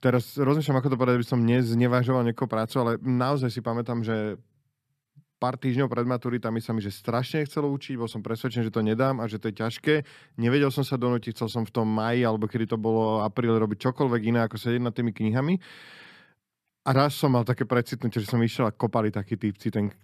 teraz rozmýšľam, ako to povedať, aby som neznevažoval nejakú prácu, ale naozaj si pamätám, že pár týždňov pred maturitami sa mi že strašne chcelo učiť, bol som presvedčený, že to nedám a že to je ťažké. Nevedel som sa donútiť, chcel som v tom maji alebo kedy to bolo apríl robiť čokoľvek iné ako sedieť nad tými knihami. A raz som mal také precitnutie, že som išiel a kopali taký typci, ten